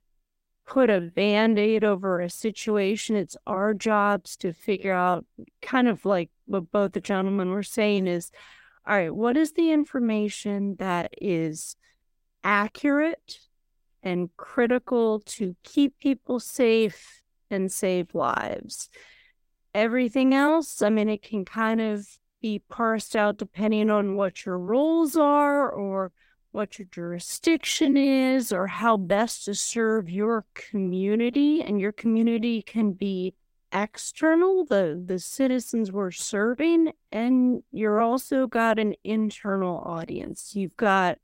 put a band aid over a situation. It's our jobs to figure out, kind of like what both the gentlemen were saying is all right, what is the information that is accurate and critical to keep people safe and save lives? Everything else. I mean, it can kind of be parsed out depending on what your roles are, or what your jurisdiction is, or how best to serve your community. And your community can be external—the the citizens we're serving—and you're also got an internal audience. You've got